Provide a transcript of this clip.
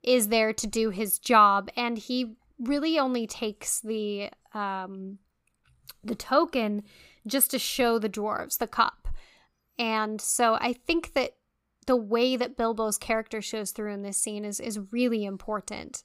is there to do his job, and he really only takes the um, the token just to show the dwarves the cup. And so I think that the way that Bilbo's character shows through in this scene is, is really important.